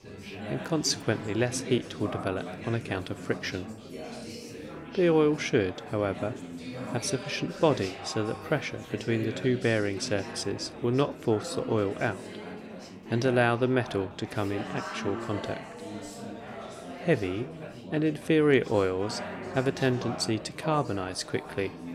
and consequently less heat will develop on account of friction the oil should however have sufficient body so that pressure between the two bearing surfaces will not force the oil out and allow the metal to come in actual contact Heavy and inferior oils have a tendency to carbonise quickly,